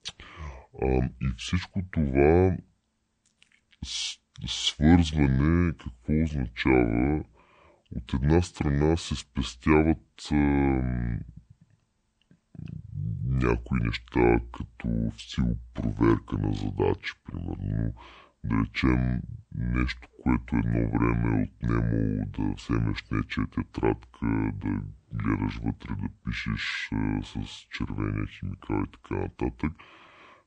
А, и всичко това свързване, какво означава, от една страна се спестяват... Някои неща като в сил проверка на задачи, примерно. Но, да речем нещо, което едно време е отнемало да вземеш нечея тетрадка, да гледаш вътре, да пишеш с червения химикал и така нататък.